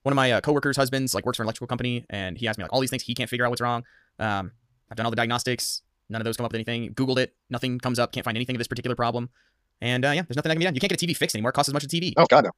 one of my uh, co workers' husbands, like, works for an electrical company, and he asked me, like, all these things. He can't figure out what's wrong. Um, I've done all the diagnostics. None of those come up with anything. Googled it. Nothing comes up. Can't find anything of this particular problem. And uh, yeah, there's nothing that can be done. You can't get a TV fixed anymore. It costs as much as a TV. Oh, God, no.